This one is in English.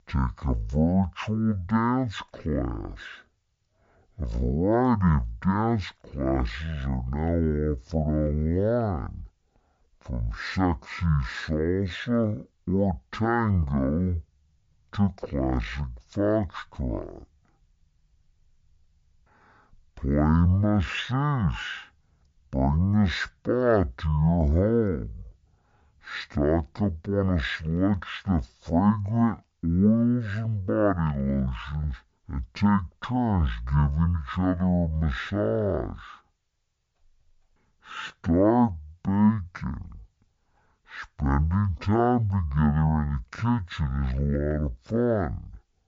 Take a virtual dance class. A variety of dance classes are now offered online, from sexy salsa or tango to classic foxtrot. Play masseuse. Bring the spa to your home. Stock up on a selection of fragrant oils and body lotions and take turns giving each other a massage. Start baking. Spending time together in the kitchen is a lot of fun,